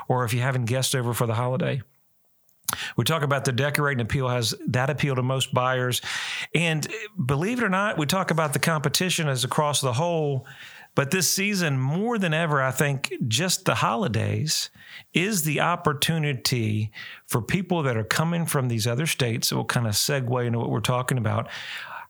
or if you haven't guests over for the holiday we talk about the decorating appeal has that appeal to most buyers and believe it or not we talk about the competition as across the whole but this season more than ever i think just the holidays is the opportunity for people that are coming from these other states it so will kind of segue into what we're talking about